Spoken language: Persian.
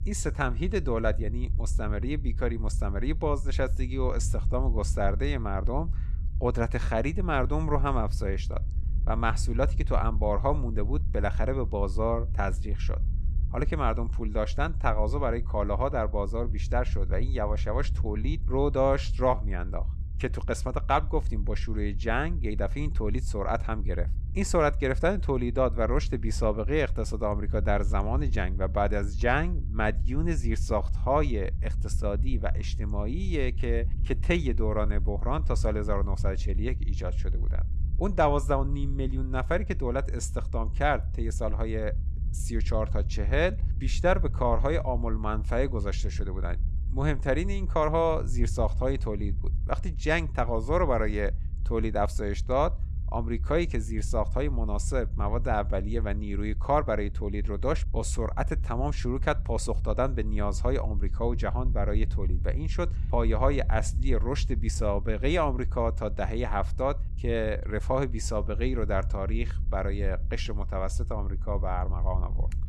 این سه تمهید دولت یعنی مستمری بیکاری مستمری بازنشستگی و استخدام گسترده مردم قدرت خرید مردم رو هم افزایش داد و محصولاتی که تو انبارها مونده بود بالاخره به بازار تزریق شد حالا که مردم پول داشتن تقاضا برای کالاها در بازار بیشتر شد و این یواش یواش تولید رو داشت راه میانداخت که تو قسمت قبل گفتیم با شروع جنگ یه دفعه این تولید سرعت هم گرفت این سرعت گرفتن این تولیدات و رشد بی سابقه اقتصاد آمریکا در زمان جنگ و بعد از جنگ مدیون زیرساخت‌های های اقتصادی و اجتماعی که که طی دوران بحران تا سال 1941 ایجاد شده بودند اون 12 و نیم میلیون نفری که دولت استخدام کرد طی سالهای 34 تا 40 بیشتر به کارهای عامل منفعه گذاشته شده بودند مهمترین این کارها زیرساخت های تولید بود وقتی جنگ تقاضا رو برای تولید افزایش داد آمریکایی که زیر های مناسب مواد اولیه و نیروی کار برای تولید رو داشت با سرعت تمام شروع کرد پاسخ دادن به نیازهای آمریکا و جهان برای تولید و این شد پایه های اصلی رشد بیسابقه آمریکا تا دهه هفتاد که رفاه بی سابقه ای رو در تاریخ برای قشر متوسط آمریکا به ارمغان آورد